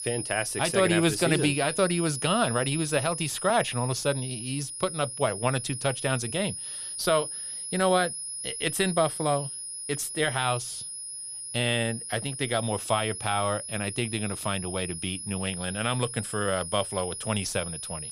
Fantastic! I thought second he was going to be. I thought he was gone. Right? He was a healthy scratch, and all of a sudden, he's putting up what one or two touchdowns a game. So, you know what? It's in Buffalo. It's their house, and I think they got more firepower. And I think they're going to find a way to beat New England. And I'm looking for a Buffalo with 27 to 20.